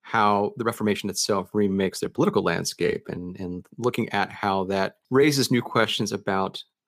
how the Reformation itself remakes their political landscape and, and looking at how that raises new questions about